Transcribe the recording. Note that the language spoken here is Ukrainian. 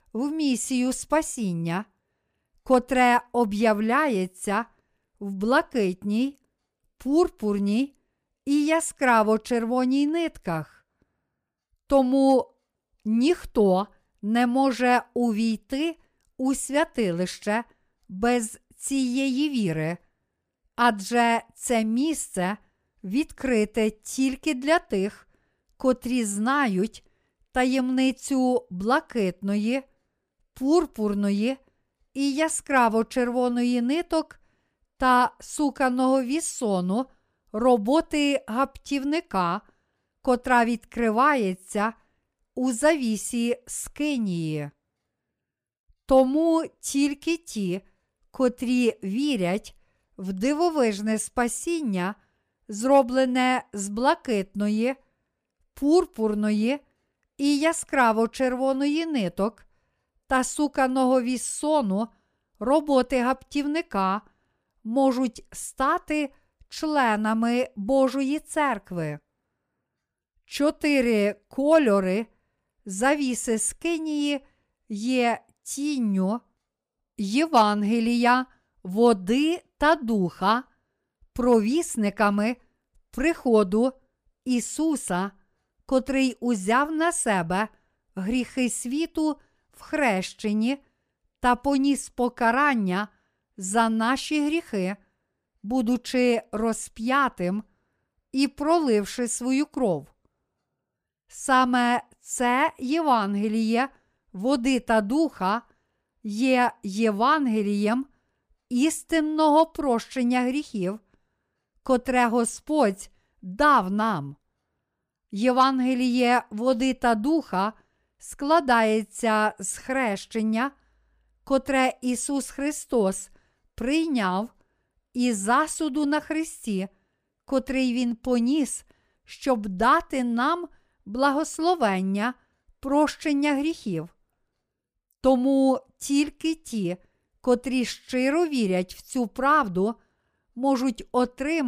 в місію спасіння, котре об'являється, в блакитній пурпурні і яскраво червоній нитках, тому ніхто не може увійти у святилище без цієї віри, адже це місце відкрите тільки для тих, котрі знають таємницю блакитної, пурпурної і яскраво червоної ниток. Та суканого вісону роботи гаптівника, котра відкривається у завісі скинії. Тому тільки ті, котрі вірять, в дивовижне спасіння, зроблене з блакитної, пурпурної і яскраво червоної ниток та суканого віссону роботи гаптівника. Можуть стати членами Божої церкви. Чотири кольори, завіси скинії є тінь, Євангелія, води та духа провісниками приходу Ісуса, котрий узяв на себе гріхи світу в хрещенні та поніс покарання. За наші гріхи, будучи розп'ятим і проливши свою кров. Саме це Євангеліє води та духа є Євангелієм істинного прощення гріхів, котре Господь дав нам. Євангеліє води та духа складається з хрещення, котре Ісус Христос. Прийняв і засуду на Христі, котрий Він поніс, щоб дати нам благословення прощення гріхів. Тому тільки ті, котрі щиро вірять в цю правду, можуть